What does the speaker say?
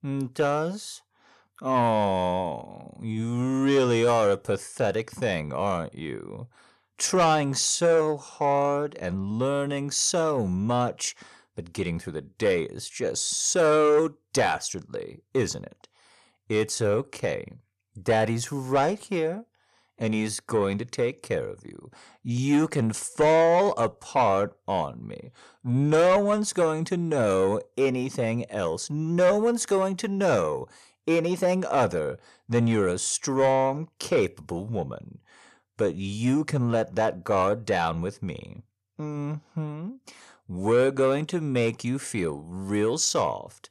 Does? Oh, you really are a pathetic thing, aren't you? Trying so hard and learning so much, but getting through the day is just so dastardly, isn't it? It's okay. Daddy's right here and he's going to take care of you you can fall apart on me no one's going to know anything else no one's going to know anything other than you're a strong capable woman but you can let that guard down with me. mm-hmm we're going to make you feel real soft